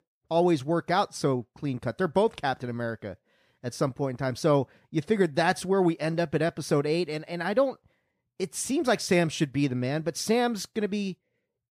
always work out so clean cut. They're both Captain America. At some point in time, so you figured that's where we end up at episode eight and and I don't it seems like Sam should be the man, but Sam's gonna be you